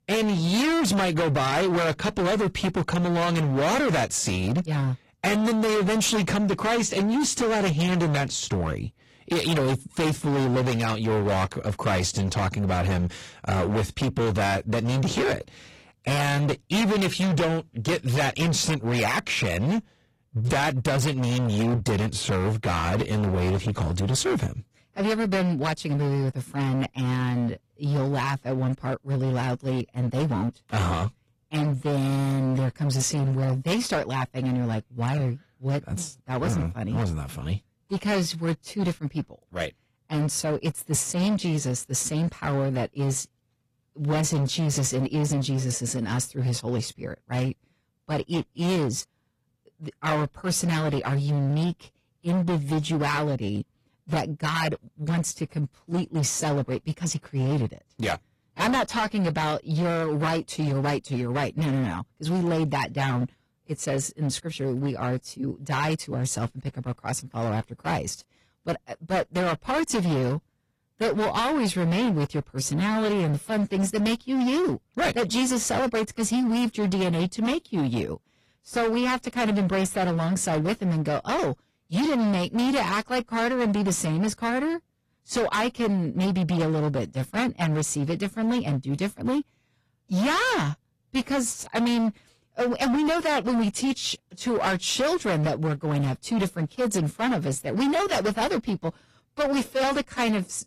And years might go by where a couple other people come along and water that seed, yeah, and then they eventually come to Christ. and you still had a hand in that story. You know, if faithfully living out your walk of Christ and talking about Him uh, with people that that need to hear it, and even if you don't get that instant reaction, that doesn't mean you didn't serve God in the way that He called you to serve Him. Have you ever been watching a movie with a friend and you'll laugh at one part really loudly and they won't? Uh huh. And then there comes a scene where they start laughing and you're like, "Why are you, what That's, that wasn't uh-huh. funny? That wasn't that funny?" because we're two different people. Right. And so it's the same Jesus, the same power that is was in Jesus and is in Jesus is in us through his holy spirit, right? But it is our personality, our unique individuality that God wants to completely celebrate because he created it. Yeah. I'm not talking about your right to your right to your right. No, no, no. Cuz we laid that down. It says in Scripture we are to die to ourselves and pick up our cross and follow after Christ. But but there are parts of you that will always remain with your personality and the fun things that make you you. Right. That Jesus celebrates because He weaved your DNA to make you you. So we have to kind of embrace that alongside with Him and go, Oh, you didn't make me to act like Carter and be the same as Carter. So I can maybe be a little bit different and receive it differently and do differently. Yeah. Because I mean. And we know that when we teach to our children that we're going to have two different kids in front of us there. We know that with other people, but we fail to kind of